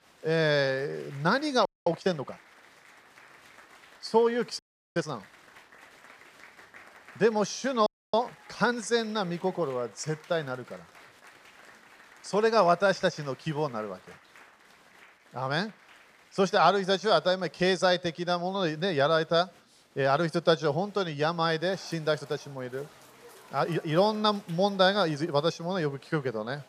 、えー、何が起きてるのか。そういう季節なの。でも、主の完全な御心は絶対になるから。それが私たちの希望になるわけ。アメンそしてある人たちは、経済的なもので、ね、やられた、えー、ある人たちは本当に病で死んだ人たちもいる。あい,いろんな問題がいず私も、ね、よく聞くけどね